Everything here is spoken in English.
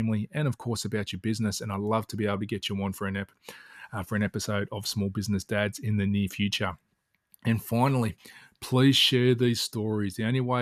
and of course about your business and i'd love to be able to get you one for an nap Uh, For an episode of Small Business Dads in the near future. And finally, please share these stories. The only